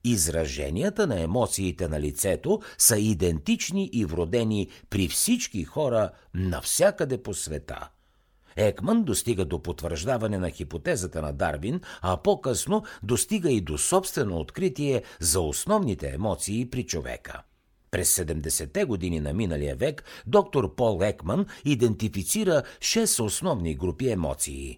Израженията на емоциите на лицето са идентични и вродени при всички хора навсякъде по света. Екман достига до потвърждаване на хипотезата на Дарвин, а по-късно достига и до собствено откритие за основните емоции при човека. През 70-те години на миналия век доктор Пол Екман идентифицира 6 основни групи емоции.